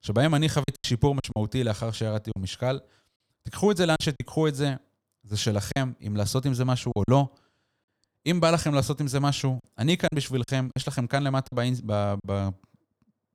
שבהם אני חוויתי שיפור משמעותי לאחר שירדתי במשקל. תיקחו את זה לאן שתיקחו את זה, זה שלכם, אם לעשות עם זה משהו או לא. אם בא לכם לעשות עם זה משהו, אני כאן בשבילכם, יש